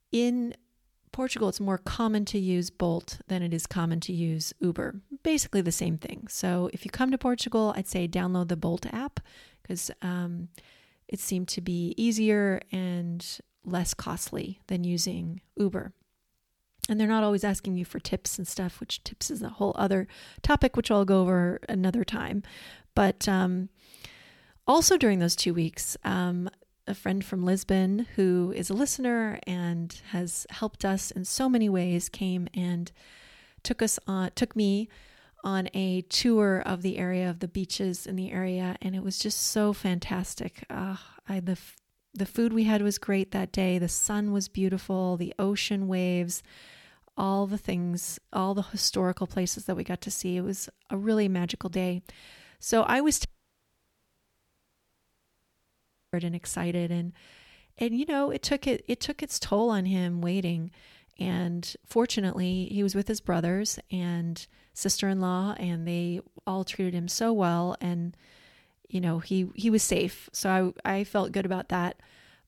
in portugal it's more common to use bolt than it is common to use uber basically the same thing so if you come to portugal i'd say download the bolt app because um, it seemed to be easier and less costly than using Uber. And they're not always asking you for tips and stuff, which tips is a whole other topic which I'll go over another time. But um, also during those two weeks, um, a friend from Lisbon who is a listener and has helped us in so many ways came and took us on took me on a tour of the area of the beaches in the area and it was just so fantastic. Oh, I the the food we had was great that day, the sun was beautiful, the ocean waves, all the things, all the historical places that we got to see. It was a really magical day. So I was telling prepared and excited and and you know, it took it it took its toll on him waiting. And fortunately he was with his brothers and sister in law and they all treated him so well and you know, he, he was safe, so I I felt good about that.